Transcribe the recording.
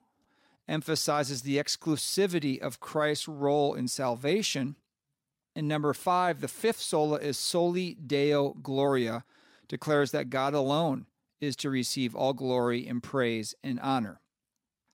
emphasizes the exclusivity of Christ's role in salvation and number 5 the fifth sola is soli deo gloria declares that God alone is to receive all glory and praise and honor